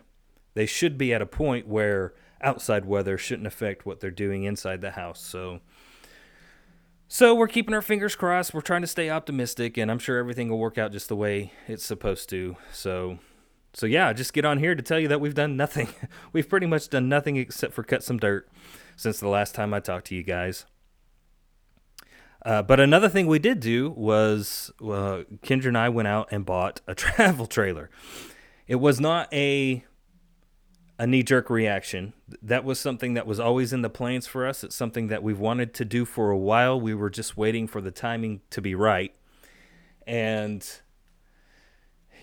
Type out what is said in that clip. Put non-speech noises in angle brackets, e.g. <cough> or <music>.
they should be at a point where outside weather shouldn't affect what they're doing inside the house so so we're keeping our fingers crossed we're trying to stay optimistic and i'm sure everything will work out just the way it's supposed to so so yeah just get on here to tell you that we've done nothing <laughs> we've pretty much done nothing except for cut some dirt since the last time i talked to you guys uh, but another thing we did do was uh, Kendra and I went out and bought a travel trailer. It was not a, a knee jerk reaction. That was something that was always in the plans for us. It's something that we've wanted to do for a while. We were just waiting for the timing to be right. And,